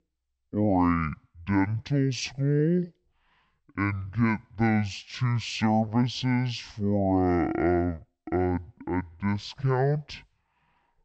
or a dental school and get those two services for a, a, a, a discount